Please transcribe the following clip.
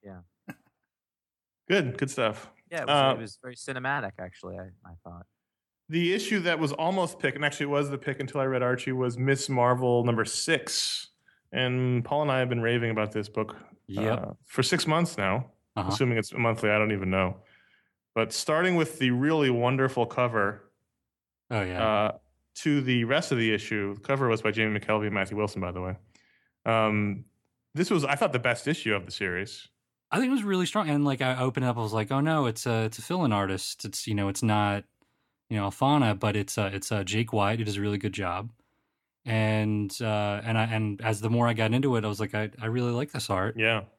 yeah. Good, good stuff. Yeah, it was, uh, it was very cinematic, actually, I, I thought. The issue that was almost pick, and actually it was the pick until I read Archie, was Miss Marvel number six. And Paul and I have been raving about this book yep. uh, for six months now, uh-huh. assuming it's monthly, I don't even know. But starting with the really wonderful cover oh, yeah. uh, to the rest of the issue, the cover was by Jamie McKelvey and Matthew Wilson, by the way. Um this was I thought the best issue of the series. I think it was really strong and like I opened it up I was like oh no it's a it's a fill in artist it's you know it's not you know Alfana but it's a it's a Jake White he does a really good job. And uh and I and as the more I got into it I was like I I really like this art. Yeah.